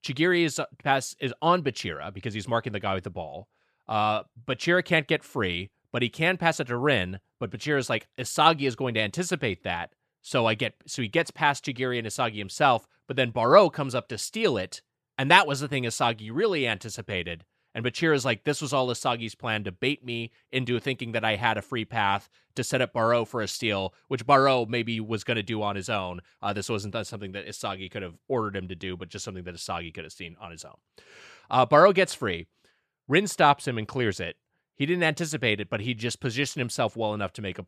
Chigiri is, pass, is on bachira because he's marking the guy with the ball uh, Bachira can't get free but he can pass it to rin but Bachira is like isagi is going to anticipate that so i get so he gets past Shigiri and isagi himself but then baro comes up to steal it and that was the thing isagi really anticipated and Bachira is like this was all isagi's plan to bait me into thinking that i had a free path to set up baro for a steal which baro maybe was going to do on his own uh, this wasn't something that isagi could have ordered him to do but just something that isagi could have seen on his own uh, baro gets free rin stops him and clears it he didn't anticipate it but he just positioned himself well enough to make a